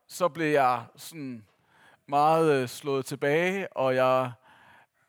så blev jeg sådan meget øh, slået tilbage og jeg